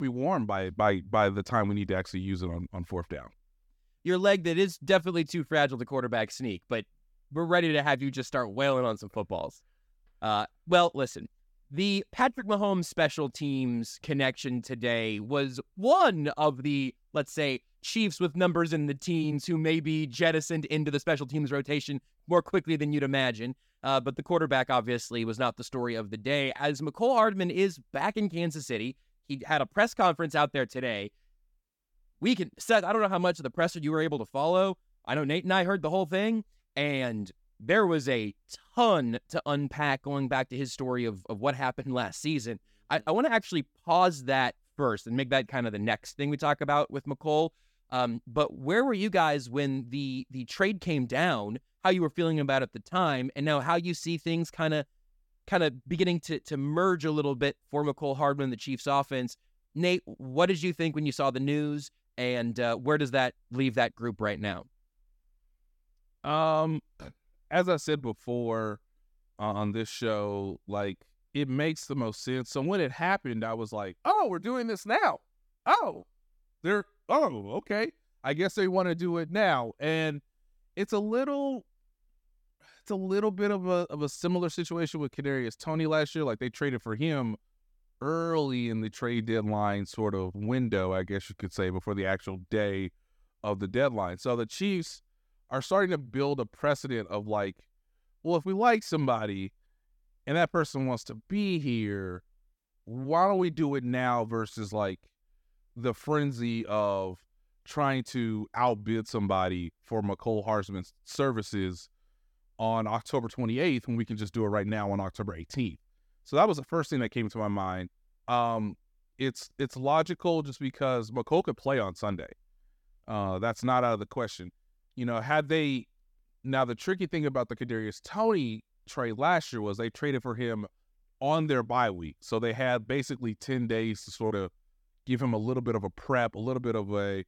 be warm by, by by the time we need to actually use it on, on fourth down. Your leg that is definitely too fragile to quarterback sneak, but we're ready to have you just start wailing on some footballs. Uh, well, listen the patrick mahomes special teams connection today was one of the let's say chiefs with numbers in the teens who may be jettisoned into the special teams rotation more quickly than you'd imagine uh, but the quarterback obviously was not the story of the day as McCole ardman is back in kansas city he had a press conference out there today we can suck i don't know how much of the press you were able to follow i know nate and i heard the whole thing and there was a ton to unpack going back to his story of, of what happened last season. I, I want to actually pause that first and make that kind of the next thing we talk about with McColl. Um, but where were you guys when the the trade came down? How you were feeling about it at the time, and now how you see things kind of kind of beginning to to merge a little bit for McColl Hardman, the Chiefs' offense. Nate, what did you think when you saw the news, and uh, where does that leave that group right now? Um. As I said before, uh, on this show, like it makes the most sense. So when it happened, I was like, "Oh, we're doing this now." Oh, they're oh, okay. I guess they want to do it now, and it's a little, it's a little bit of a of a similar situation with Kadarius Tony last year. Like they traded for him early in the trade deadline sort of window, I guess you could say, before the actual day of the deadline. So the Chiefs are starting to build a precedent of like, well, if we like somebody and that person wants to be here, why don't we do it now versus like the frenzy of trying to outbid somebody for McCole Harsman's services on October twenty eighth when we can just do it right now on October eighteenth. So that was the first thing that came to my mind. Um it's it's logical just because McCole could play on Sunday. Uh that's not out of the question. You know, had they now the tricky thing about the Kadarius Tony trade last year was they traded for him on their bye week, so they had basically ten days to sort of give him a little bit of a prep, a little bit of a